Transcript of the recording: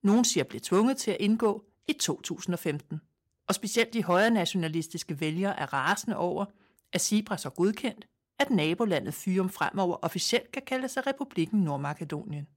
nogen siger blev tvunget til at indgå i 2015. Og specielt de højre nationalistiske vælgere er rasende over, at Sibra så godkendt, at nabolandet Fyrum fremover officielt kan kalde sig Republikken Nordmakedonien.